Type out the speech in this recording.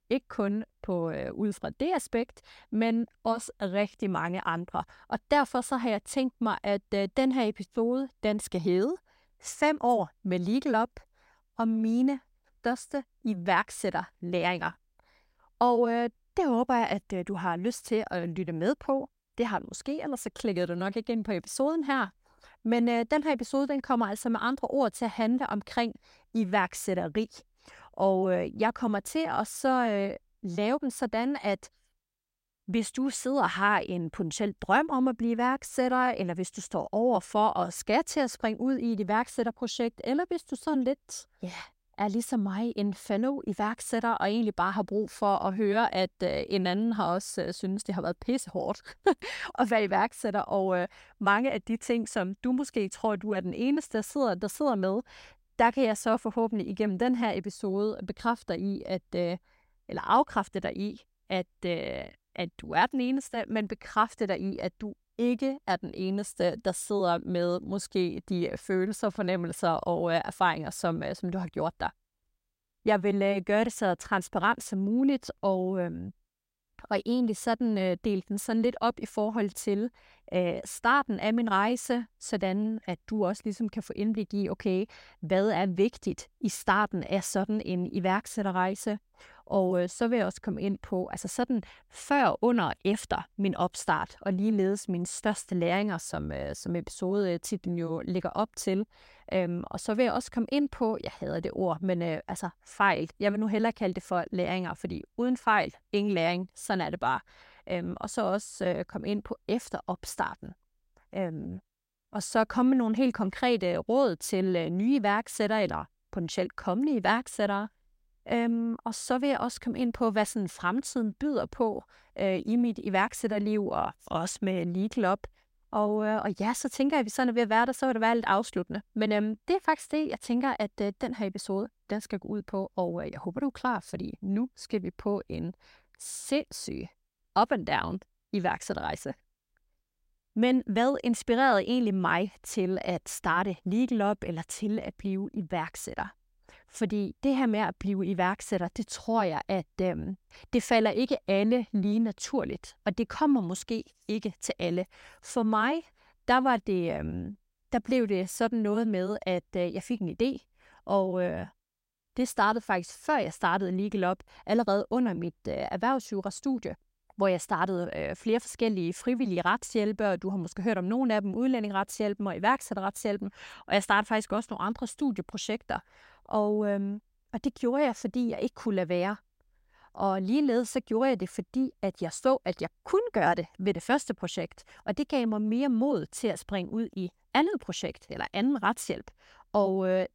ikke kun på øh, ud fra det aspekt, men også rigtig mange andre. Og derfor så har jeg tænkt mig, at øh, den her episode, den skal hedde 5 år med LegalUp og mine største iværksætterlæringer. Og øh, det håber jeg, at øh, du har lyst til at lytte med på. Det har du måske, eller så klikker du nok igen på episoden her. Men øh, den her episode, den kommer altså med andre ord til at handle omkring iværksætteri, og øh, jeg kommer til at så øh, lave den sådan, at hvis du sidder og har en potentiel drøm om at blive iværksætter, eller hvis du står over for at skal til at springe ud i et iværksætterprojekt, eller hvis du sådan lidt... Yeah. Er ligesom mig en i iværksætter, og egentlig bare har brug for at høre, at øh, en anden har også øh, syntes, det har været pisse hårdt. at være iværksætter. Og øh, mange af de ting, som du måske tror, at du er den eneste, der sidder, der sidder med. Der kan jeg så forhåbentlig igennem den her episode bekræfte dig i, at, øh, eller afkræfte dig i, at, øh, at du er den eneste, men bekræfte dig i, at du ikke er den eneste, der sidder med måske de følelser, fornemmelser og øh, erfaringer, som, øh, som du har gjort der. Jeg vil øh, gøre det så transparent som muligt og øh, og egentlig sådan, øh, dele den sådan lidt op i forhold til øh, starten af min rejse, sådan at du også ligesom kan få indblik i, okay, hvad er vigtigt i starten af sådan en iværksætterrejse. Og øh, så vil jeg også komme ind på, altså sådan før, under og efter min opstart, og ligeledes mine største læringer, som øh, som episode-titlen jo ligger op til. Øhm, og så vil jeg også komme ind på, jeg hader det ord, men øh, altså fejl. Jeg vil nu hellere kalde det for læringer, fordi uden fejl, ingen læring, sådan er det bare. Øhm, og så også øh, komme ind på efter opstarten. Øhm, og så komme med nogle helt konkrete råd til øh, nye iværksættere, eller potentielt kommende iværksættere. Um, og så vil jeg også komme ind på, hvad sådan fremtiden byder på uh, i mit iværksætterliv, og også med Legal Up. Og, uh, og ja, så tænker jeg, at vi sådan er ved at være der, så vil det være lidt afsluttende. Men um, det er faktisk det, jeg tænker, at uh, den her episode den skal gå ud på, og uh, jeg håber, du er klar, fordi nu skal vi på en sindssyg up and down iværksætterrejse. Men hvad inspirerede egentlig mig til at starte Legal Up eller til at blive iværksætter? Fordi det her med at blive iværksætter, det tror jeg, at øh, det falder ikke alle lige naturligt. Og det kommer måske ikke til alle. For mig der var det øh, der blev det sådan noget med, at øh, jeg fik en idé. Og øh, det startede faktisk før jeg startede lige op, allerede under mit øh, erhvervsjurastudie hvor jeg startede øh, flere forskellige frivillige retshjælpere. Du har måske hørt om nogle af dem, udlændingretshjælpen og iværksætterretshjælpen. Og jeg startede faktisk også nogle andre studieprojekter. Og, øh, og det gjorde jeg, fordi jeg ikke kunne lade være. Og ligeledes så gjorde jeg det, fordi at jeg så, at jeg kunne gøre det ved det første projekt. Og det gav mig mere mod til at springe ud i andet projekt eller anden retshjælp. Og